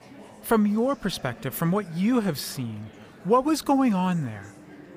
from your perspective from what you have seen what was going on there